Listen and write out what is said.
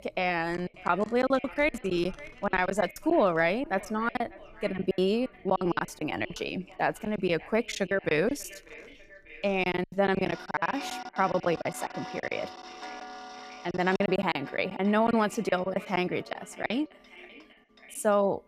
and probably a little crazy when I was at school, right? That's not going to be long lasting energy. That's going to be a quick sugar boost. And then I'm going to crash probably by second period. And then I'm going to be hangry. And no one wants to deal with hangry, Jess, right? So,